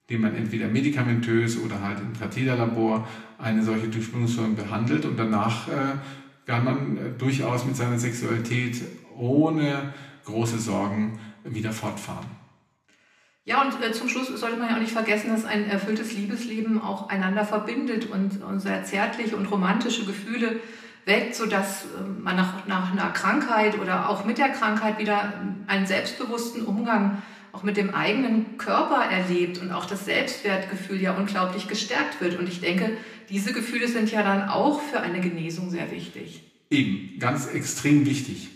indem man entweder medikamentös oder halt im Cartiler-Labor eine solche Durchblutung behandelt und danach äh, kann man durchaus mit seiner Sexualität ohne große Sorgen wieder fortfahren. Ja und äh, zum Schluss sollte man ja auch nicht vergessen, dass ein erfülltes Liebesleben auch einander verbindet und, und sehr zärtliche und romantische Gefühle Weckt, so dass man nach, nach einer Krankheit oder auch mit der Krankheit wieder einen selbstbewussten Umgang auch mit dem eigenen Körper erlebt und auch das Selbstwertgefühl ja unglaublich gestärkt wird. Und ich denke, diese Gefühle sind ja dann auch für eine Genesung sehr wichtig. Eben, ganz extrem wichtig,